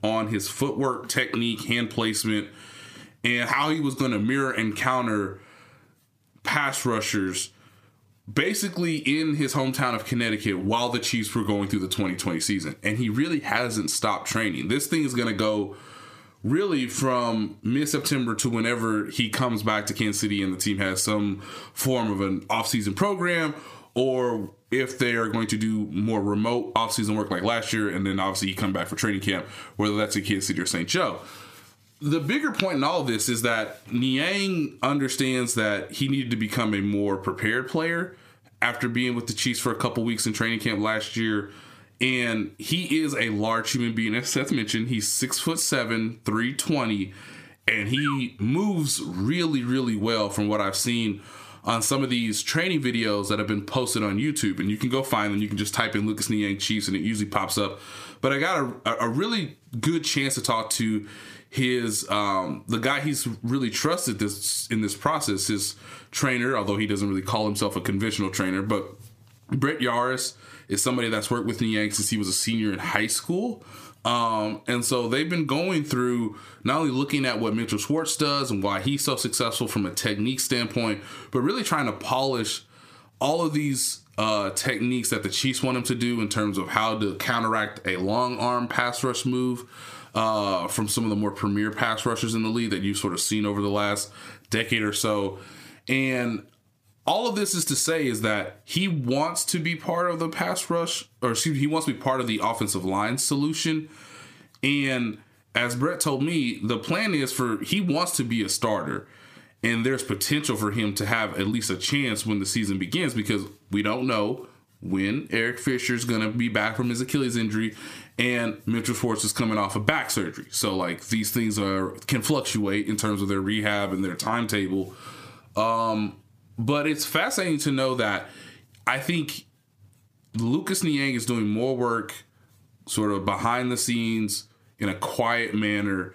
on his footwork technique, hand placement, and how he was going to mirror and counter pass rushers basically in his hometown of Connecticut while the Chiefs were going through the 2020 season. And he really hasn't stopped training. This thing is going to go really from mid-september to whenever he comes back to kansas city and the team has some form of an offseason program or if they're going to do more remote offseason work like last year and then obviously he come back for training camp whether that's in kansas city or st joe the bigger point in all of this is that niang understands that he needed to become a more prepared player after being with the chiefs for a couple weeks in training camp last year and he is a large human being, as Seth mentioned. He's six foot seven, three twenty, and he moves really, really well. From what I've seen on some of these training videos that have been posted on YouTube, and you can go find them. You can just type in Lucas Niang Chiefs, and it usually pops up. But I got a, a really good chance to talk to his, um, the guy he's really trusted this in this process, his trainer. Although he doesn't really call himself a conventional trainer, but Brett Yarris is somebody that's worked with the york since he was a senior in high school. Um, and so they've been going through not only looking at what Mitchell Schwartz does and why he's so successful from a technique standpoint, but really trying to polish all of these uh, techniques that the Chiefs want him to do in terms of how to counteract a long-arm pass rush move uh, from some of the more premier pass rushers in the league that you've sort of seen over the last decade or so. And all of this is to say is that he wants to be part of the pass rush, or excuse me, he wants to be part of the offensive line solution. And as Brett told me, the plan is for he wants to be a starter. And there's potential for him to have at least a chance when the season begins because we don't know when Eric Fisher is going to be back from his Achilles injury. And Mitchell force is coming off of back surgery. So, like, these things are can fluctuate in terms of their rehab and their timetable. Um, but it's fascinating to know that. I think Lucas Niang is doing more work sort of behind the scenes in a quiet manner